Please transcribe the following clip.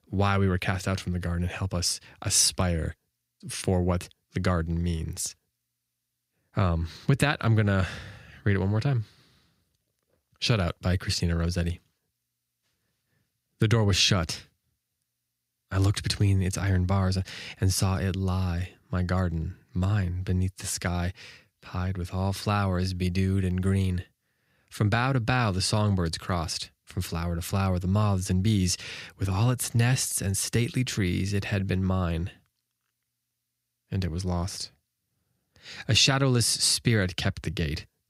why we were cast out from the garden and help us aspire for what the garden means. Um, with that, I'm going to read it one more time. Shut Out by Christina Rossetti. The door was shut. I looked between its iron bars and saw it lie, my garden, mine beneath the sky, pied with all flowers bedewed and green, from bough to bough. the songbirds crossed from flower to flower, the moths and bees, with all its nests and stately trees, it had been mine, and it was lost. A shadowless spirit kept the gate,